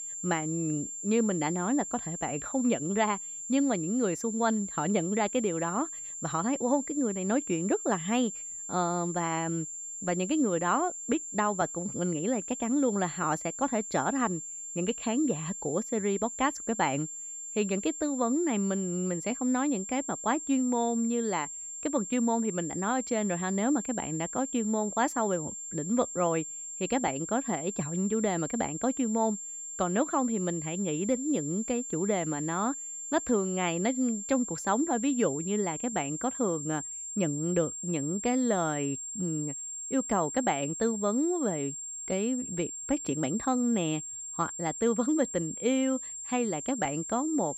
mà như mình đã nói là có thể bạn không nhận ra nhưng mà những người xung quanh họ nhận ra cái điều đó và họ thấy ô wow, cái người này nói chuyện rất là hay ờ, và và những cái người đó biết đâu và cũng mình nghĩ là cái chắn luôn là họ sẽ có thể trở thành những cái khán giả của series podcast của các bạn thì những cái tư vấn này mình mình sẽ không nói những cái mà quá chuyên môn như là cái phần chuyên môn thì mình đã nói ở trên rồi ha nếu mà các bạn đã có chuyên môn quá sâu về một lĩnh vực rồi thì các bạn có thể chọn những chủ đề mà các bạn có chuyên môn còn nếu không thì mình hãy nghĩ đến những cái chủ đề mà nó nó thường ngày nó trong cuộc sống thôi, ví dụ như là các bạn có thường nhận được những cái lời yêu cầu các bạn tư vấn về cái việc phát triển bản thân nè, hoặc là tư vấn về tình yêu hay là các bạn có